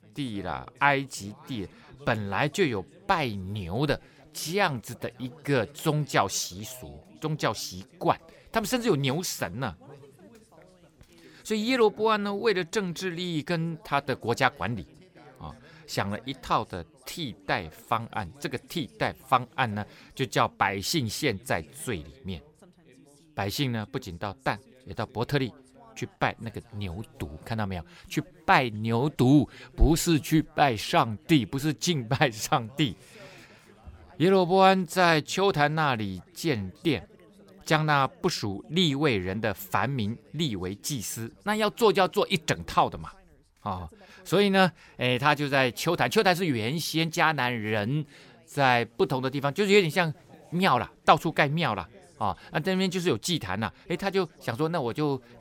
地啦、埃及地本来就有拜牛的这样子的一个宗教习俗、宗教习惯，他们甚至有牛神呢、啊。所以耶罗波安呢，为了政治利益跟他的国家管理啊，想了一套的。替代方案，这个替代方案呢，就叫百姓陷在罪里面。百姓呢，不仅到蛋，也到伯特利去拜那个牛犊，看到没有？去拜牛犊，不是去拜上帝，不是敬拜上帝。耶罗波安在秋坛那里建殿，将那不属利位人的凡民立为祭司。那要做，要做一整套的嘛。哦，所以呢，哎，他就在秋潭，秋潭是原先迦南人，在不同的地方，就是有点像庙了，到处盖庙了，哦，啊、那这边就是有祭坛了，哎，他就想说，那我就